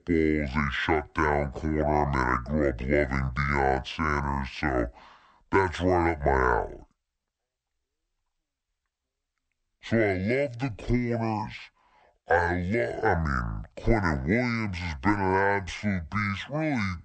is a shutdown corner. I mean, I grew up loving Deion Sanders, so that's right up my alley. So I love the corners. I love, I mean, Quentin Williams has been an absolute beast. Really,